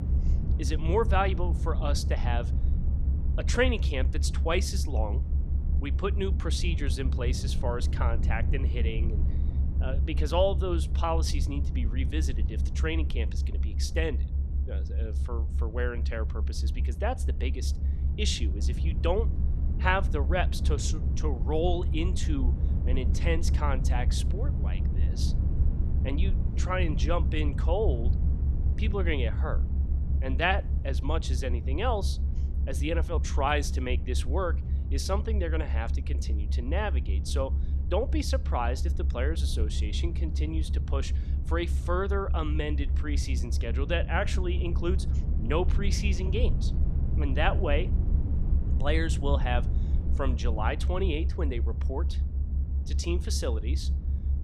is it more valuable for us to have a training camp that's twice as long we put new procedures in place as far as contact and hitting and uh, because all of those policies need to be revisited if the training camp is going to be extended you know, for, for wear and tear purposes because that's the biggest issue is if you don't have the reps to, to roll into an intense contact sport like this and you try and jump in cold people are going to get hurt and that, as much as anything else, as the NFL tries to make this work, is something they're going to have to continue to navigate. So don't be surprised if the Players Association continues to push for a further amended preseason schedule that actually includes no preseason games. And that way, players will have from July 28th, when they report to team facilities,